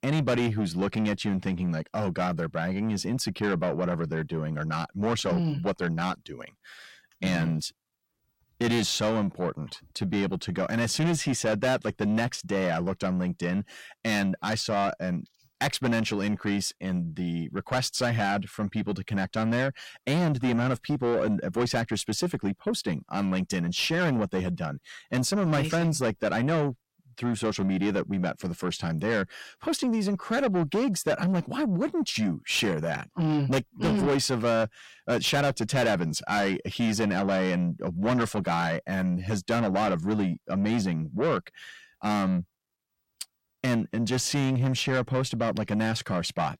anybody who's looking at you and thinking like, oh god, they're bragging, is insecure about whatever they're doing or not more so mm. what they're not doing, mm. and. It is so important to be able to go. And as soon as he said that, like the next day, I looked on LinkedIn and I saw an exponential increase in the requests I had from people to connect on there and the amount of people and voice actors specifically posting on LinkedIn and sharing what they had done. And some of my Amazing. friends, like that, I know through social media that we met for the first time there, posting these incredible gigs that I'm like, why wouldn't you share that? Mm. Like the mm. voice of a. Uh, shout out to Ted Evans. I he's in L.A. and a wonderful guy, and has done a lot of really amazing work. Um, and and just seeing him share a post about like a NASCAR spot